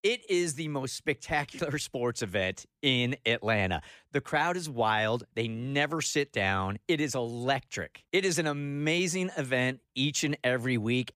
it is the most spectacular sports event in Atlanta. The crowd is wild. They never sit down. It is electric. It is an amazing event each and every week.